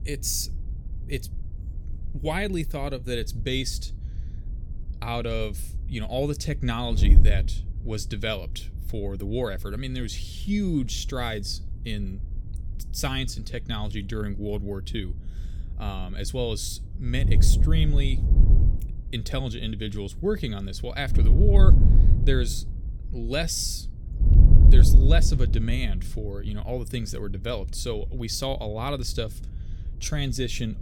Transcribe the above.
it's it's widely thought of that it's based out of you know all the technology that was developed for the war effort. I mean, there was huge strides in science and technology during World War II, um, as well as met extremely intelligent individuals working on this. Well, after the war, there's less there's less of a demand for you know all the things that were developed so we saw a lot of the stuff transition